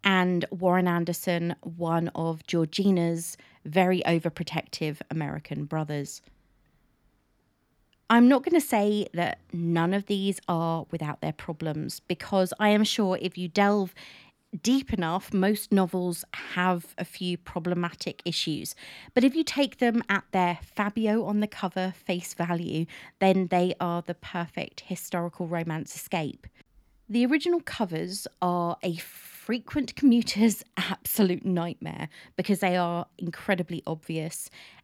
and Warren Anderson, one of Georgina's very overprotective American brothers. I'm not going to say that none of these are without their problems because I am sure if you delve, Deep enough, most novels have a few problematic issues, but if you take them at their Fabio on the cover face value, then they are the perfect historical romance escape. The original covers are a frequent commuter's absolute nightmare because they are incredibly obvious